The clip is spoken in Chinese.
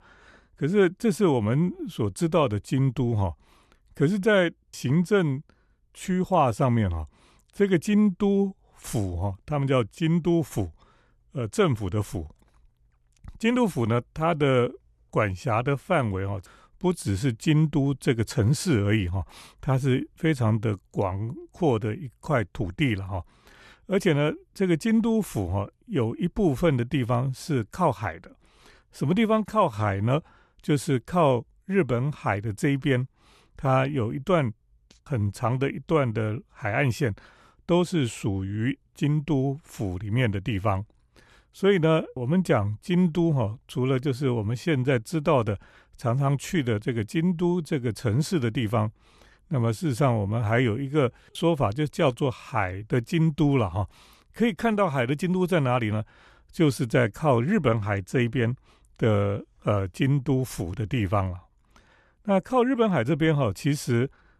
。可是这是我们所知道的京都哈。可是，在行政区划上面哈、啊，这个京都府哈、啊，他们叫京都府，呃，政府的府。京都府呢，它的管辖的范围哈，不只是京都这个城市而已哈、啊，它是非常的广阔的一块土地了哈、啊。而且呢，这个京都府哈、啊，有一部分的地方是靠海的。什么地方靠海呢？就是靠日本海的这一边，它有一段。很长的一段的海岸线，都是属于京都府里面的地方。所以呢，我们讲京都哈、啊，除了就是我们现在知道的常常去的这个京都这个城市的地方，那么事实上我们还有一个说法，就叫做“海的京都”了哈、啊。可以看到海的京都在哪里呢？就是在靠日本海这一边的呃京都府的地方了、啊。那靠日本海这边哈、啊，其实。